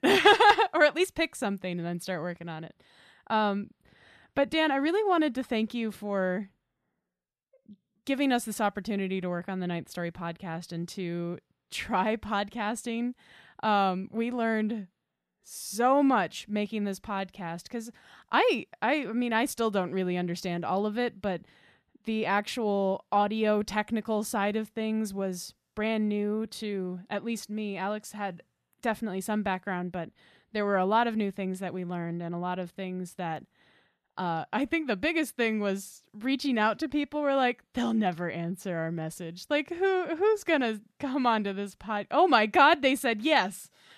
or at least pick something and then start working on it um, but dan i really wanted to thank you for giving us this opportunity to work on the ninth story podcast and to try podcasting um, we learned so much making this podcast because I, I, I mean i still don't really understand all of it but the actual audio technical side of things was brand new to at least me alex had definitely some background but there were a lot of new things that we learned and a lot of things that uh, i think the biggest thing was reaching out to people were like they'll never answer our message like who who's gonna come on to this pot oh my god they said yes